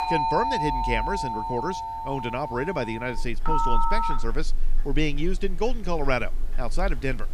confirmed that hidden cameras and recorders owned and operated by the United States Postal Inspection Service were being used in Golden, Colorado, outside of Denver.